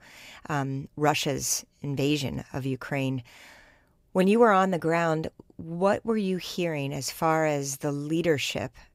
um, Russia's invasion of Ukraine. When you were on the ground, what were you hearing as far as the leadership